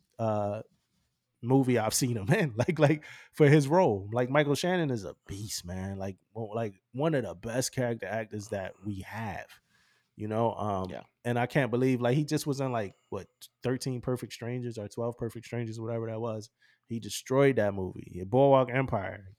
uh, movie I've seen him in. Like, like for his role. Like Michael Shannon is a beast, man. Like, well, like one of the best character actors that we have. You know? Um yeah. and I can't believe like he just was in like what 13 perfect strangers or 12 perfect strangers, whatever that was. He destroyed that movie. Bulwark Empire,